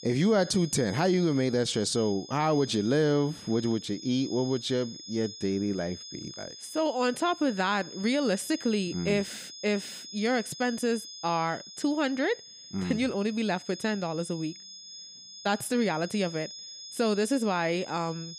if you are 210, how are you going to make that stress? So, how would you live? What would you eat? What would your, your daily life be like? So, on top of that, realistically, mm. if if your expenses are 200, mm. then you'll only be left with $10 a week. That's the reality of it. So, this is why. um